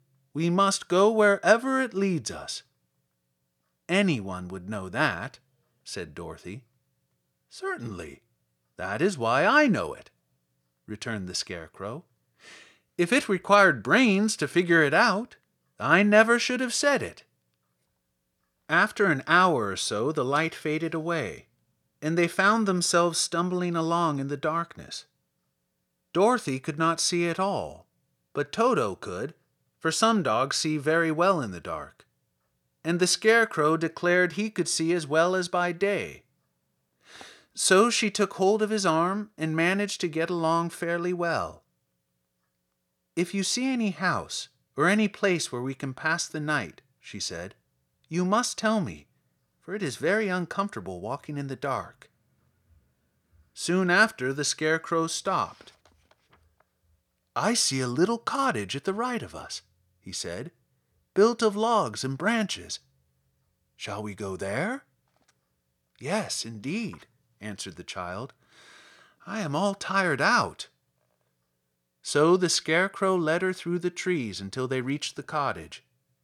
we must go wherever it leads us." "Anyone would know that," said Dorothy. "Certainly; that is why I know it," returned the Scarecrow. "If it required brains to figure it out, I never should have said it. After an hour or so the light faded away, and they found themselves stumbling along in the darkness. Dorothy could not see at all, but Toto could, for some dogs see very well in the dark, and the Scarecrow declared he could see as well as by day. So she took hold of his arm and managed to get along fairly well. If you see any house, or any place where we can pass the night, she said, you must tell me for it is very uncomfortable walking in the dark. Soon after the scarecrow stopped I see a little cottage at the right of us he said built of logs and branches Shall we go there? Yes indeed answered the child I am all tired out So the scarecrow led her through the trees until they reached the cottage